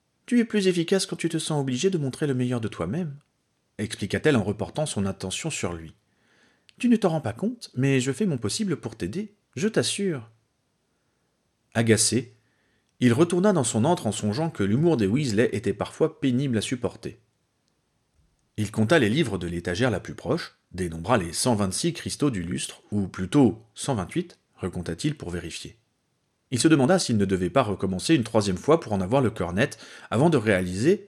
Tu es plus efficace quand tu te sens obligé de montrer le meilleur de toi-même, expliqua-t-elle en reportant son attention sur lui. Tu ne t'en rends pas compte, mais je fais mon possible pour t'aider, je t'assure. Agacé, il retourna dans son antre en songeant que l'humour des Weasley était parfois pénible à supporter. Il compta les livres de l'étagère la plus proche, dénombra les cent vingt-six cristaux du lustre, ou plutôt cent vingt-huit, reconta-t-il pour vérifier. Il se demanda s'il ne devait pas recommencer une troisième fois pour en avoir le cornet net avant de réaliser